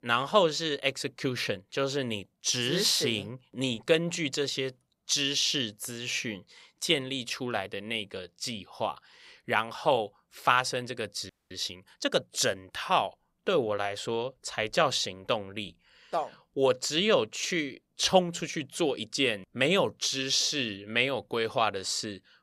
然后是 execution，就是你执行，执行你根据这些。知识资讯建立出来的那个计划，然后发生这个执行，这个整套对我来说才叫行动力。我只有去冲出去做一件没有知识、没有规划的事